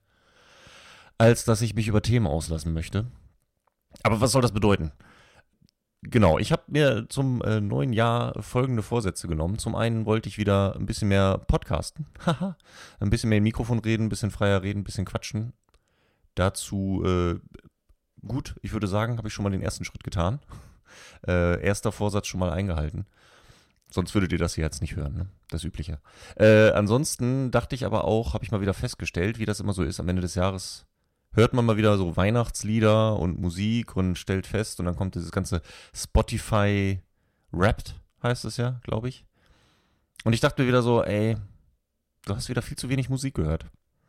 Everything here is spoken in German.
als dass ich mich über Themen auslassen möchte. Aber was soll das bedeuten? Genau, ich habe mir zum äh, neuen Jahr folgende Vorsätze genommen. Zum einen wollte ich wieder ein bisschen mehr podcasten, ein bisschen mehr im Mikrofon reden, ein bisschen freier reden, ein bisschen quatschen. Dazu, äh, gut, ich würde sagen, habe ich schon mal den ersten Schritt getan. Äh, erster Vorsatz schon mal eingehalten. Sonst würdet ihr das hier jetzt nicht hören, ne? das übliche. Äh, ansonsten dachte ich aber auch, habe ich mal wieder festgestellt, wie das immer so ist, am Ende des Jahres hört man mal wieder so Weihnachtslieder und Musik und stellt fest und dann kommt dieses ganze Spotify Wrapped heißt es ja, glaube ich. Und ich dachte mir wieder so, ey, du hast wieder viel zu wenig Musik gehört.